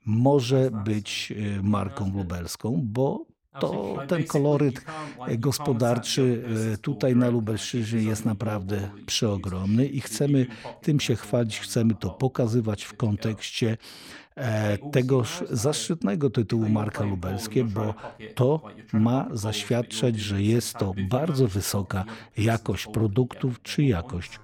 może być marką lubelską, bo to ten koloryt gospodarczy tutaj na Lubelszczyźnie jest naprawdę przeogromny, i chcemy tym się chwalić. Chcemy to pokazywać w kontekście tegoż zaszczytnego tytułu: Marka lubelskiego, bo to ma zaświadczać, że jest to bardzo wysoka jakość produktów czy jakość